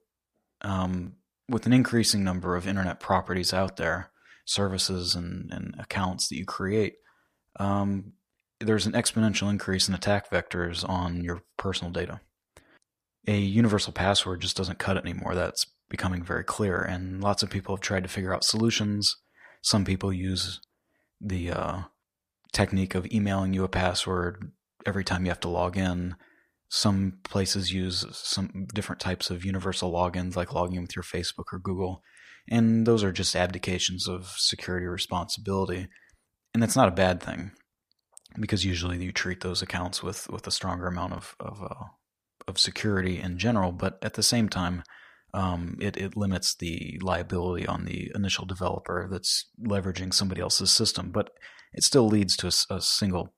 Um, with an increasing number of internet properties out there, services and, and accounts that you create, um, there's an exponential increase in attack vectors on your personal data. A universal password just doesn't cut it anymore. That's becoming very clear. And lots of people have tried to figure out solutions. Some people use the uh, technique of emailing you a password every time you have to log in. Some places use some different types of universal logins like logging in with your Facebook or Google and those are just abdications of security responsibility and that's not a bad thing because usually you treat those accounts with with a stronger amount of, of, uh, of security in general but at the same time um, it, it limits the liability on the initial developer that's leveraging somebody else's system but it still leads to a, a single